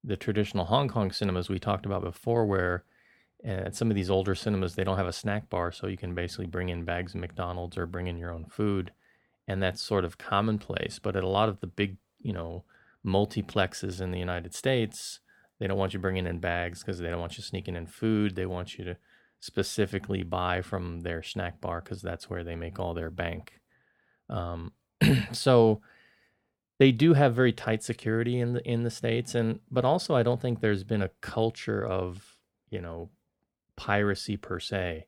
the traditional Hong Kong cinemas we talked about before where at some of these older cinemas, they don't have a snack bar, so you can basically bring in bags of McDonald's or bring in your own food, and that's sort of commonplace. But at a lot of the big, you know, Multiplexes in the United States they don't want you bringing in bags because they don't want you sneaking in food they want you to specifically buy from their snack bar because that's where they make all their bank um so they do have very tight security in the in the states and but also I don't think there's been a culture of you know piracy per se uh,